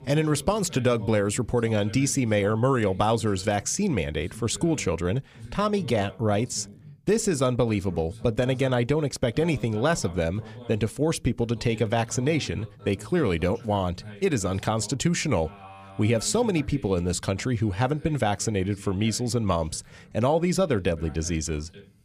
And in response to Doug Blair's reporting on D.C. Mayor Muriel Bowser's vaccine mandate for school children, Tommy Gant writes, this is unbelievable, but then again, I don't expect anything less of them than to force people to take a vaccination they clearly don't want. It is unconstitutional. We have so many people in this country who haven't been vaccinated for measles and mumps and all these other deadly diseases.